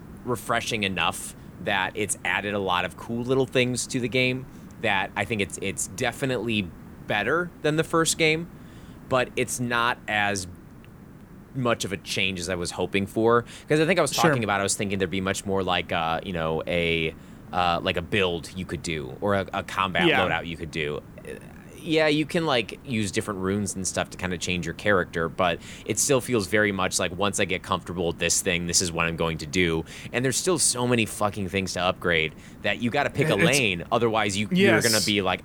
refreshing enough that it's added a lot of cool little things to the game that i think it's it's definitely Better than the first game, but it's not as much of a change as I was hoping for. Because I think I was talking sure. about, I was thinking there'd be much more like uh, you know a uh like a build you could do or a, a combat yeah. loadout you could do yeah you can like use different runes and stuff to kind of change your character but it still feels very much like once i get comfortable with this thing this is what i'm going to do and there's still so many fucking things to upgrade that you got to pick a it's, lane otherwise you, yes. you're gonna be like